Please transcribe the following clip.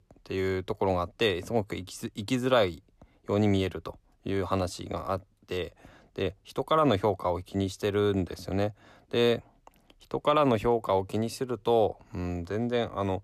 ていうところがあってすごく生きづらいように見えるという話があってで人からの評価を気にしてるんですよね。で人からの評価を気にすると、うん、全然、あの